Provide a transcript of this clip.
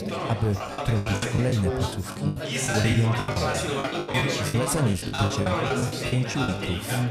aby tropić kolejne placówki weyland yutani Zalecenie: zdobycie pięciu litrów